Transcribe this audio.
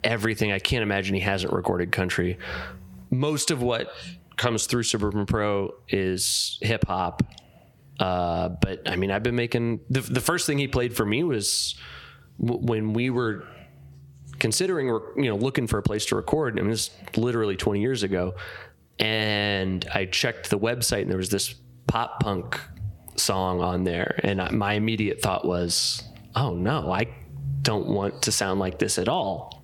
everything i can't imagine he hasn't recorded country most of what comes through suburban pro is hip hop uh but i mean i've been making the, the first thing he played for me was w- when we were considering re- you know looking for a place to record i mean it's literally 20 years ago and i checked the website and there was this pop punk song on there and my immediate thought was oh no i don't want to sound like this at all